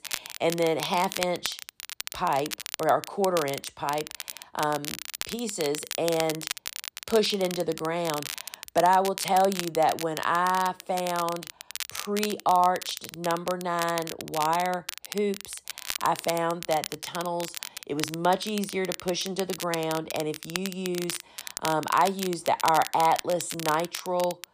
and then half inch pipe or our quarter inch pipe um, pieces, and push it into the ground. But I will tell you that when I found pre arched number nine wire hoops, I found that the tunnels it was much easier to push into the ground. And if you use, um, I use the, our Atlas nitrile